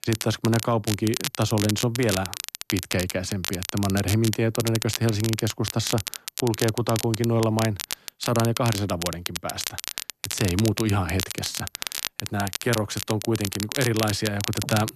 sitten, kun mennään kaupunkitasolle, niin se on vielä pitkäikäisempi. manner tie todennäköisesti Helsingin keskustassa kulkee kutakuinkin noilla main 100 ja 200 vuodenkin päästä. Että se ei muutu ihan hetkessä. Että nämä kerrokset on kuitenkin erilaisia ja kun tätä